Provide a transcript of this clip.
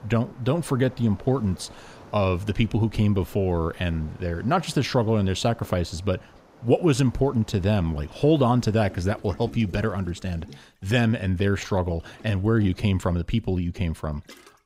don't don't forget the importance of the people who came before and their not just the struggle and their sacrifices, but what was important to them? Like, hold on to that because that will help you better understand them and their struggle and where you came from, the people you came from.